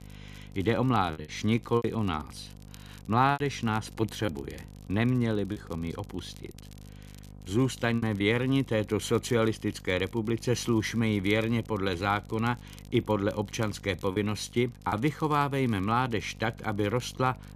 Jde o mládež, nikoli o nás. Mládež nás potřebuje, neměli bychom ji opustit. Zůstaňme věrni této socialistické republice, slušme ji věrně podle zákona i podle občanské povinnosti a vychovávejme mládež tak, aby rostla